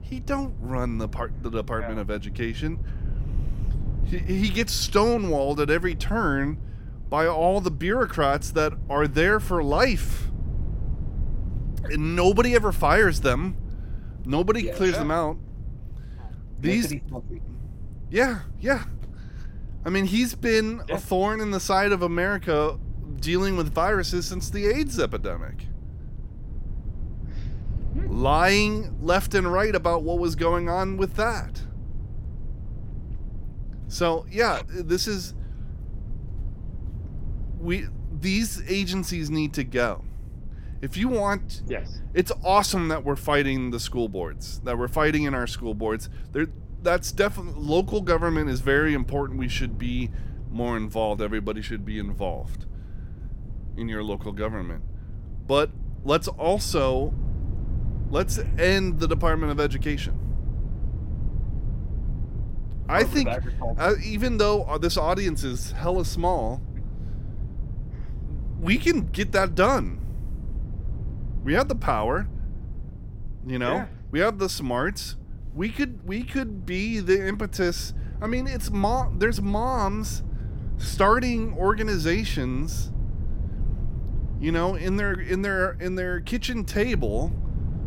he don't run the part the department yeah. of education he he gets stonewalled at every turn by all the bureaucrats that are there for life and nobody ever fires them nobody yeah, clears yeah. them out these yeah yeah I mean he's been yeah. a thorn in the side of America dealing with viruses since the AIDS epidemic. Hmm. Lying left and right about what was going on with that. So, yeah, this is we these agencies need to go. If you want Yes. It's awesome that we're fighting the school boards. That we're fighting in our school boards. They're that's definitely local government is very important. We should be more involved. Everybody should be involved in your local government. But let's also let's end the Department of Education. Department I think uh, even though this audience is hella small, we can get that done. We have the power. You know, yeah. we have the smarts we could we could be the impetus i mean it's mom there's moms starting organizations you know in their in their in their kitchen table